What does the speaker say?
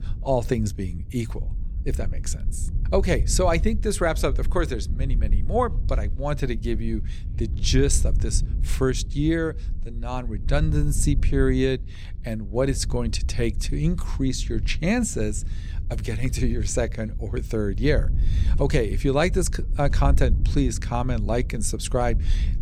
all things being equal, if that makes sense okay, so i think this wraps up. of course, there's many, many more, but i wanted to give you the gist of this first year, the non-redundancy period, and what it's going to take to increase your chances of getting to your second or third year. okay, if you like this uh, content, please comment, like, and subscribe.